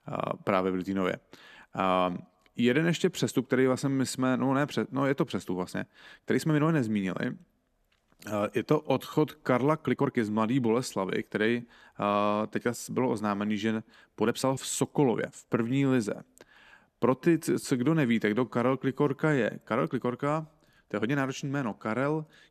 a právě v rutinově. A jeden ještě přestup, který vlastně my jsme, no přes, no je to přestup vlastně, který jsme minule nezmínili. Je to odchod Karla Klikorky z Mladý Boleslavy, který teďka bylo oznámený, že podepsal v Sokolově, v první lize. Pro ty, co kdo neví, kdo Karel Klikorka je. Karel Klikorka, to je hodně náročný jméno, Karel